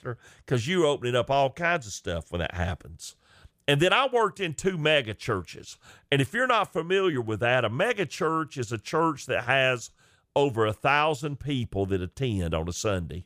because you're opening up all kinds of stuff when that happens. And then I worked in two mega churches. And if you're not familiar with that, a mega church is a church that has over a thousand people that attend on a Sunday